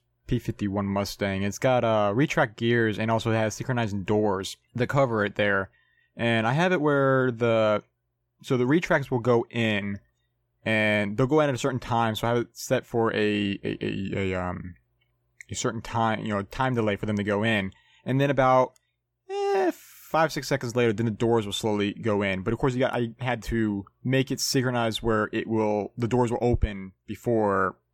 P51 Mustang. It's got uh retract gears and also it has synchronizing doors that cover it there. And I have it where the so the retracts will go in and they'll go in at a certain time. So I have it set for a a, a, a, a um a certain time you know time delay for them to go in. And then about eh, five, six seconds later, then the doors will slowly go in. But of course, you got—I had to make it synchronized where it will—the doors will open before